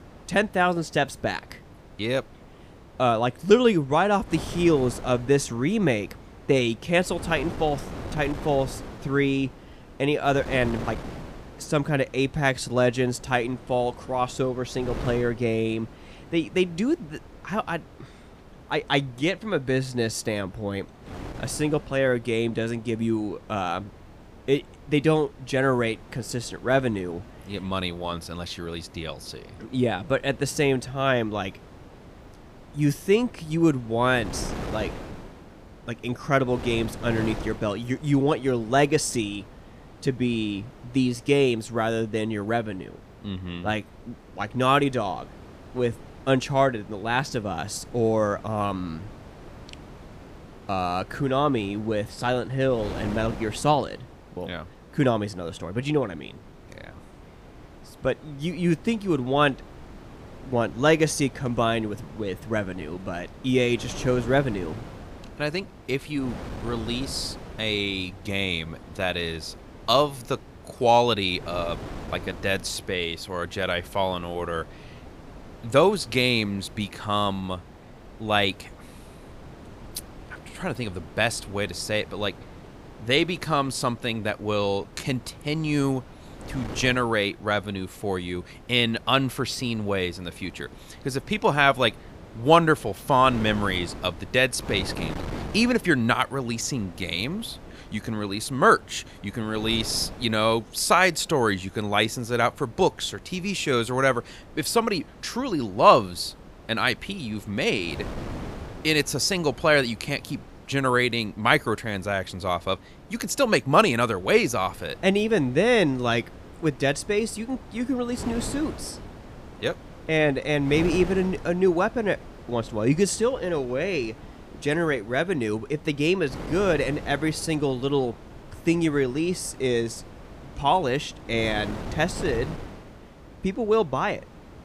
ten thousand steps back. Yep. Uh, like literally right off the heels of this remake they cancel Titanfall Titanfall 3 any other and like some kind of Apex Legends Titanfall crossover single player game they they do th- i i i get from a business standpoint a single player game doesn't give you um uh, they don't generate consistent revenue you get money once unless you release DLC yeah but at the same time like you think you would want like, like incredible games underneath your belt. You you want your legacy to be these games rather than your revenue, mm-hmm. like like Naughty Dog with Uncharted and The Last of Us, or um, uh, Konami with Silent Hill and Metal Gear Solid. Well, yeah. Konami is another story, but you know what I mean. Yeah, but you you think you would want want legacy combined with with revenue but EA just chose revenue and i think if you release a game that is of the quality of like a dead space or a jedi fallen order those games become like i'm trying to think of the best way to say it but like they become something that will continue to generate revenue for you in unforeseen ways in the future. Cuz if people have like wonderful fond memories of the Dead Space games, even if you're not releasing games, you can release merch. You can release, you know, side stories, you can license it out for books or TV shows or whatever. If somebody truly loves an IP you've made and it's a single player that you can't keep generating microtransactions off of, you can still make money in other ways off it, and even then, like with Dead Space, you can you can release new suits, yep, and and maybe even a, n- a new weapon once in a while. You can still, in a way, generate revenue if the game is good and every single little thing you release is polished and tested. People will buy it.